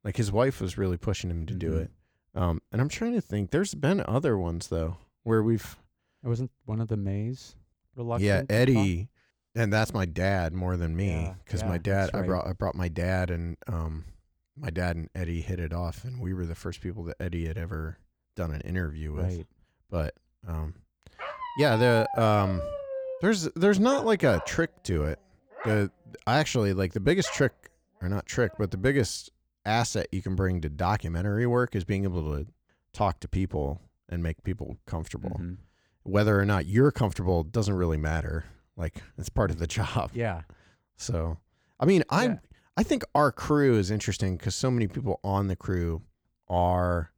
Like his wife was really pushing him to mm-hmm. do it. Um, and I'm trying to think. There's been other ones though where we've. I wasn't one of the May's yeah Eddie and that's my dad more than me because yeah, yeah, my dad right. I brought I brought my dad and um, my dad and Eddie hit it off and we were the first people that Eddie had ever done an interview with right. but um yeah the um there's there's not like a trick to it the actually like the biggest trick or not trick but the biggest asset you can bring to documentary work is being able to talk to people and make people comfortable. Mm-hmm. Whether or not you're comfortable doesn't really matter, like it's part of the job, yeah, so i mean i yeah. I think our crew is interesting because so many people on the crew are